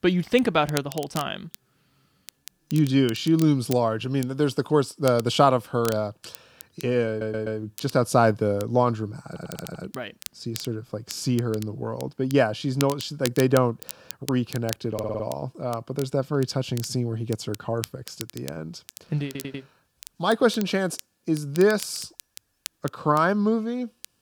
but you think about her the whole time. You do. She looms large. I mean, there's the course, the, the shot of her uh, uh, just outside the laundromat. Right. So you sort of like see her in the world. But yeah, she's no, she, like they don't reconnect at all. Uh, but there's that very touching scene where he gets her car fixed at the end. Indeed. My question, Chance, is this a crime